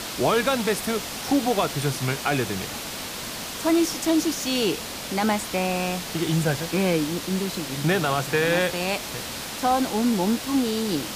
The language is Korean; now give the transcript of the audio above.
월간 베스트 후보가 되셨음을 알려드립니다 선희씨 천식씨 남았스테 이게 인사죠? 예 네, 인도식 인사. 인도. 네 남았스테. 남았전온 네. 몸통이